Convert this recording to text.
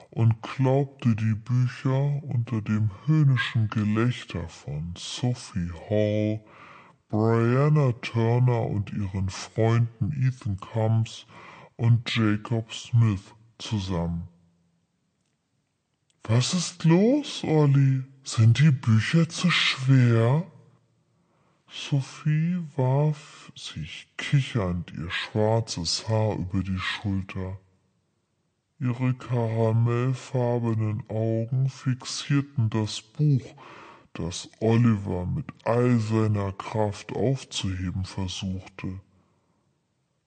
und klaubte die Bücher unter dem höhnischen Gelächter von Sophie Hall, Brianna Turner und ihren Freunden Ethan Combs und Jacob Smith zusammen. Was ist los, Olli? Sind die Bücher zu schwer? Sophie warf sich kichernd ihr schwarzes Haar über die Schulter. Ihre karamellfarbenen Augen fixierten das Buch, das Oliver mit all seiner Kraft aufzuheben versuchte.